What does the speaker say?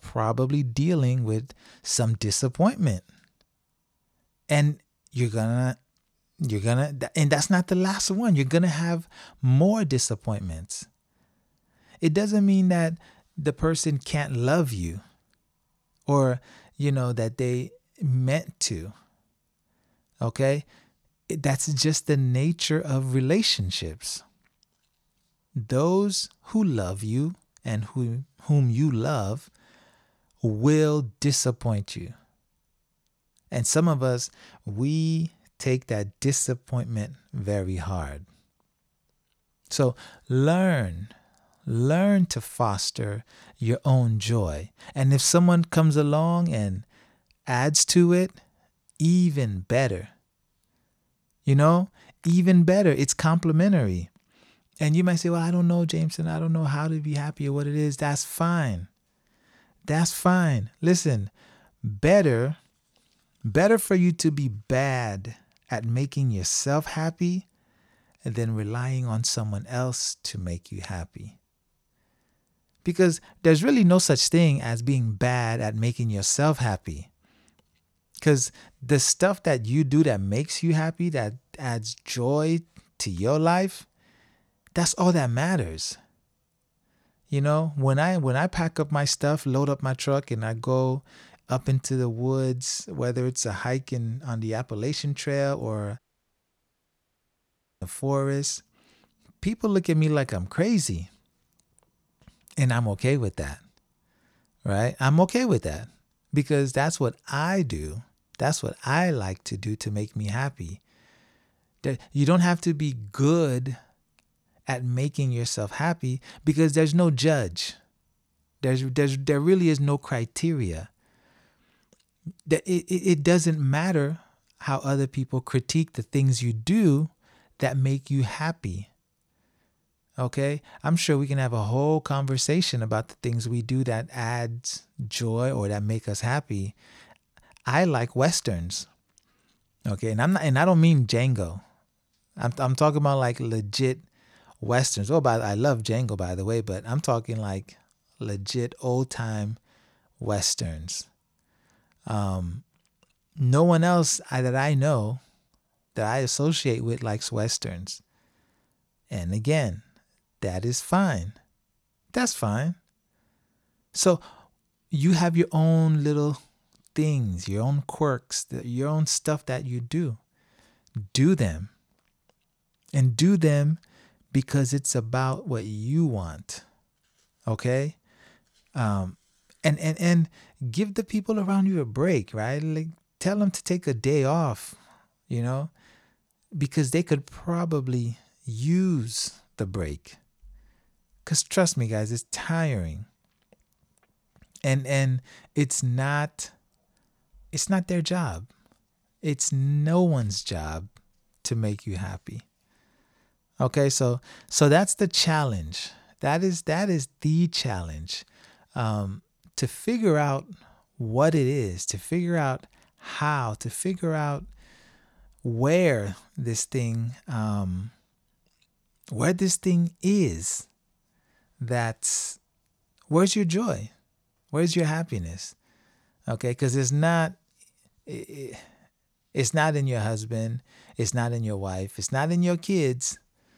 probably dealing with some disappointment and you're going to you're going to and that's not the last one you're going to have more disappointments it doesn't mean that the person can't love you or you know that they meant to okay that's just the nature of relationships those who love you and who whom you love will disappoint you and some of us we take that disappointment very hard so learn learn to foster your own joy and if someone comes along and Adds to it even better. You know, even better. It's complimentary. And you might say, well, I don't know, Jameson. I don't know how to be happy or what it is. That's fine. That's fine. Listen, better, better for you to be bad at making yourself happy than relying on someone else to make you happy. Because there's really no such thing as being bad at making yourself happy. Because the stuff that you do that makes you happy, that adds joy to your life, that's all that matters. You know when i when I pack up my stuff, load up my truck and I go up into the woods, whether it's a hike in, on the Appalachian Trail or the forest, people look at me like I'm crazy, and I'm okay with that, right? I'm okay with that, because that's what I do that's what i like to do to make me happy. you don't have to be good at making yourself happy because there's no judge. there there's, there really is no criteria that it, it it doesn't matter how other people critique the things you do that make you happy. okay? i'm sure we can have a whole conversation about the things we do that add joy or that make us happy. I like Westerns, okay? And, I'm not, and I don't mean Django. I'm, I'm talking about like legit Westerns. Oh, by the, I love Django, by the way, but I'm talking like legit old-time Westerns. Um, no one else that I know that I associate with likes Westerns. And again, that is fine. That's fine. So you have your own little... Things, your own quirks, your own stuff that you do, do them, and do them because it's about what you want, okay? Um, and and and give the people around you a break, right? Like tell them to take a day off, you know, because they could probably use the break. Cause trust me, guys, it's tiring, and and it's not. It's not their job. It's no one's job to make you happy. Okay. So, so that's the challenge. That is, that is the challenge um, to figure out what it is, to figure out how, to figure out where this thing, um, where this thing is that's, where's your joy? Where's your happiness? Okay. Cause it's not, it's not in your husband, it's not in your wife, it's not in your kids.